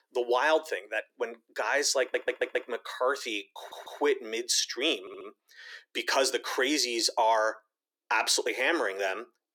the wild thing that when guys like McCarthy quit midstream because the crazies are absolutely hammering them